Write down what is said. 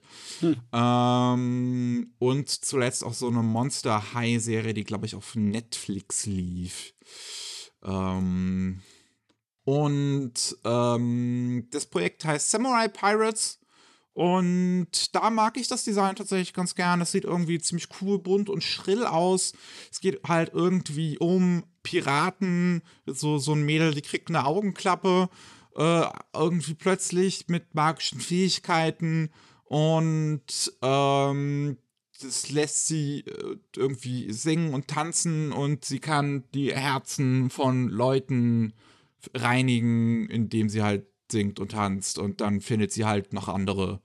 Hm. Ähm, und zuletzt auch so eine Monster High-Serie, die glaube ich auf Netflix lief. Ähm, und ähm, das Projekt heißt Samurai Pirates. Und da mag ich das Design tatsächlich ganz gern. Es sieht irgendwie ziemlich cool bunt und schrill aus. Es geht halt irgendwie um Piraten. So, so ein Mädel, die kriegt eine Augenklappe. Äh, irgendwie plötzlich mit magischen Fähigkeiten. Und ähm, das lässt sie äh, irgendwie singen und tanzen. Und sie kann die Herzen von Leuten reinigen, indem sie halt singt und tanzt und dann findet sie halt noch andere,